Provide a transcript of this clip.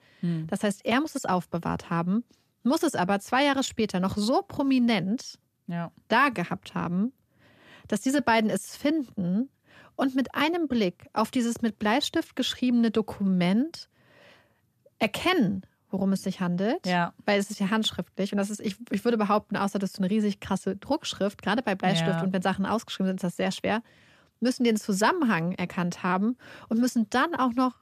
Das heißt, er muss es aufbewahrt haben, muss es aber zwei Jahre später noch so prominent ja. da gehabt haben, dass diese beiden es finden und mit einem Blick auf dieses mit Bleistift geschriebene Dokument erkennen, worum es sich handelt, ja. weil es ist ja handschriftlich und das ist ich, ich würde behaupten außer dass du eine riesig krasse Druckschrift, gerade bei Bleistift ja. und wenn Sachen ausgeschrieben sind, ist das sehr schwer, müssen den Zusammenhang erkannt haben und müssen dann auch noch